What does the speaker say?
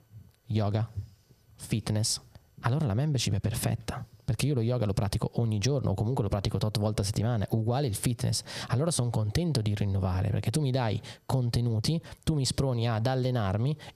yoga, fitness, allora la membership è perfetta. Perché io lo yoga lo pratico ogni giorno, o comunque lo pratico tot volte a settimana, uguale il fitness. Allora sono contento di rinnovare, perché tu mi dai contenuti, tu mi sproni ad allenarmi